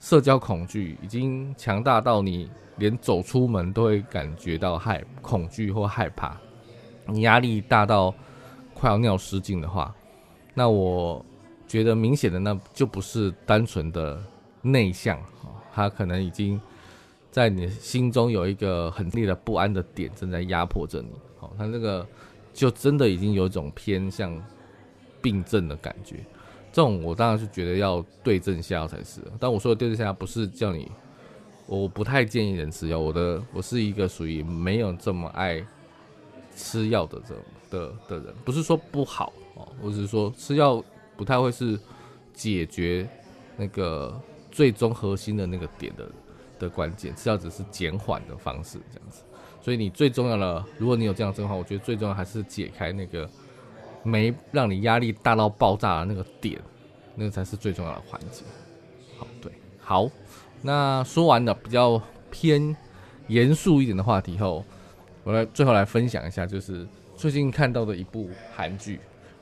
社交恐惧已经强大到你。连走出门都会感觉到害恐惧或害怕，你压力大到快要尿失禁的话，那我觉得明显的那就不是单纯的内向哦，他可能已经在你心中有一个很烈的不安的点正在压迫着你，哦，他那个就真的已经有一种偏向病症的感觉，这种我当然是觉得要对症下才是，但我说的对症下不是叫你。我不太建议人吃药，我的我是一个属于没有这么爱吃药的这种的的,的人，不是说不好哦，我只是说吃药不太会是解决那个最终核心的那个点的的关键，吃药只是减缓的方式这样子。所以你最重要的，如果你有这样症的话，我觉得最重要还是解开那个没让你压力大到爆炸的那个点，那个才是最重要的环节。好，对，好。那说完了比较偏严肃一点的话题后，我来最后来分享一下，就是最近看到的一部韩剧